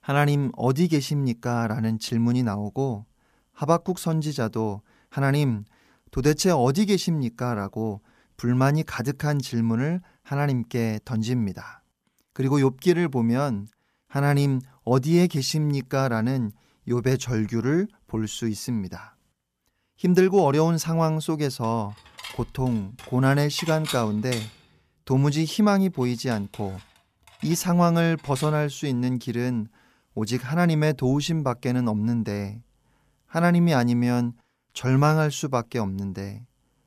하나님 어디 계십니까? 라는 질문이 나오고 하박국 선지자도 하나님 도대체 어디 계십니까? 라고 불만이 가득한 질문을 하나님께 던집니다. 그리고 욕기를 보면 하나님 어디에 계십니까? 라는 욕의 절규를 볼수 있습니다. 힘들고 어려운 상황 속에서 고통, 고난의 시간 가운데 도무지 희망이 보이지 않고 이 상황을 벗어날 수 있는 길은 오직 하나님의 도우심 밖에는 없는데 하나님이 아니면 절망할 수 밖에 없는데